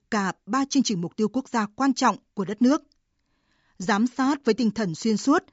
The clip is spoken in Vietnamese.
cả ba chương trình mục tiêu quốc gia quan trọng của đất nước. Giám sát với tinh thần xuyên suốt